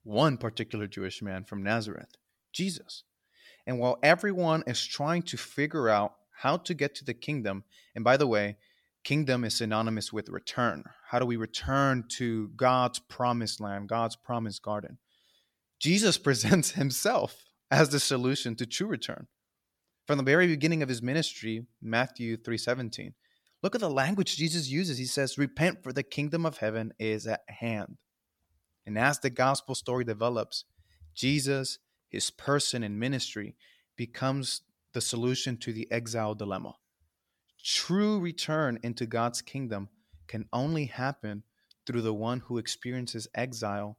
one particular Jewish man from Nazareth, Jesus. And while everyone is trying to figure out how to get to the kingdom, and by the way, kingdom is synonymous with return. How do we return to God's promised land, God's promised garden? Jesus presents himself as the solution to true return. From the very beginning of his ministry, Matthew 3:17. Look at the language Jesus uses. He says, Repent, for the kingdom of heaven is at hand. And as the gospel story develops, Jesus, his person and ministry becomes the solution to the exile dilemma. True return into God's kingdom can only happen through the one who experiences exile